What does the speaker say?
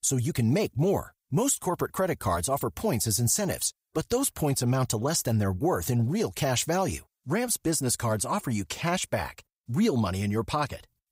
so you can make more most corporate credit cards offer points as incentives but those points amount to less than their worth in real cash value ramp's business cards offer you cash back real money in your pocket